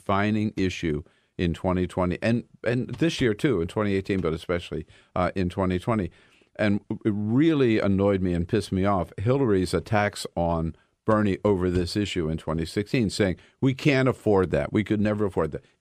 issue in 2020 and and this year too in 2018 but especially uh, in 2020 and it really annoyed me and pissed me off hillary's attacks on Bernie over this issue in 2016, saying, We can't afford that. We could never afford that.